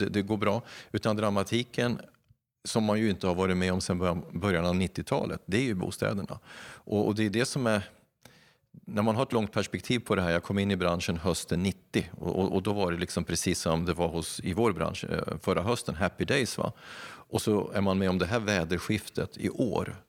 det går bra. Utan dramatiken, som man ju inte har varit med om sedan början av 90-talet, det är ju bostäderna. Och, och det är det som är, när man har ett långt perspektiv på det här, jag kom in i branschen hösten 90 och, och då var det liksom precis som det var hos, i vår bransch förra hösten, happy days. Va? Och så är man med om det här väderskiftet i år.